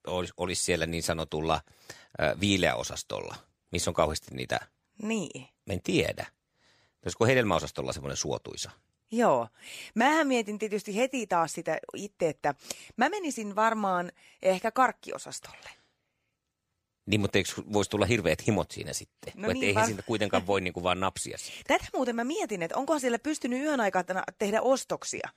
olisi siellä niin sanotulla viileä osastolla, missä on kauheasti niitä? Niin. Mä en tiedä. Olisiko hedelmäosastolla semmoinen suotuisa? Joo. Mähän mietin tietysti heti taas sitä itse, että mä menisin varmaan ehkä karkkiosastolle. Niin, mutta eikö voisi tulla hirveät himot siinä sitten? No että niin, niin eihän var... kuitenkaan voi niinku vaan napsia sitten. Tätä muuten mä mietin, että onkohan siellä pystynyt yön aikana tehdä ostoksia?